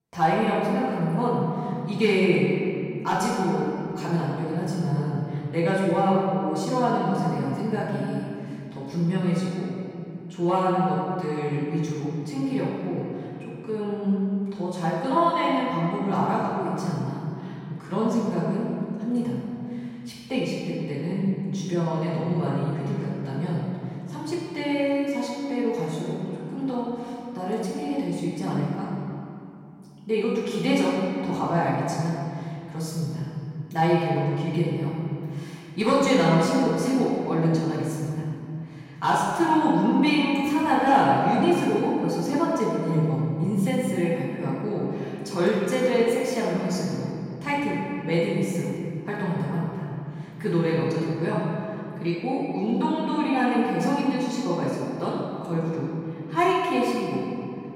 다행이라고 생각하는 건 이게 아집으로 가면 안되긴 하지만 내가 좋아하고 싫어하는 것에 대한 생각이 더 분명해지고 좋아하는 것들 위주로 챙기려고 조금 더잘 끊어내는 방법을 알아가고 있지 않나 뭐 그런 생각은 합니다. 10대, 20대 때는 주변에 너무 많이 휘둘렸다면 30대, 40대로 갈수록 조금 더 나를 챙기게 될수 있지 않을까? 네, 이것도 기대죠. 더 가봐야 알겠지만, 그렇습니다. 나의 얘기를 너무 길게 했네요. 이번 주에 나온 신곡, 세 곡, 얼른 전하겠습니다. 아스트로 문빈 사나가 유닛으로 벌써 세 번째 미니 앨범, 인센스를 발표하고 절제된 섹시함을 컨셉으로 타이틀곡, Madness로 활동한다고 합니다. 그 노래 먼저 듣고요. 그리고, 운동돌이라는 개성 있는 수식어가 있었던 걸그룹, 하이키의 신곡,